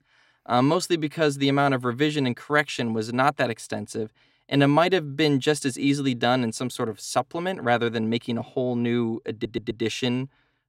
uh, mostly because the amount of revision and correction was not that extensive. And it might have been just as easily done in some sort of supplement rather than making a whole new edition of